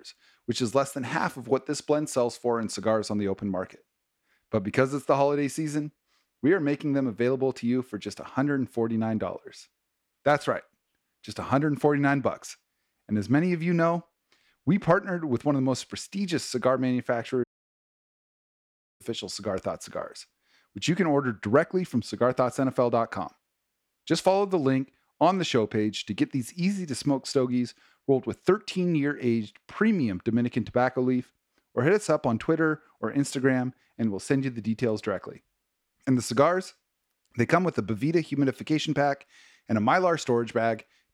which is less than half of what this blend sells for in cigars on the open market. But because it's the holiday season, we are making them available to you for just $149. That's right, just 149 bucks. And as many of you know, we partnered with one of the most prestigious cigar manufacturers official Cigar Thought cigars, which you can order directly from CigarThoughtsNFL.com. Just follow the link on the show page to get these easy to smoke stogies rolled with 13 year aged premium Dominican tobacco leaf, or hit us up on Twitter or Instagram and we'll send you the details directly. And the cigars, they come with a Boveda humidification pack and a mylar storage bag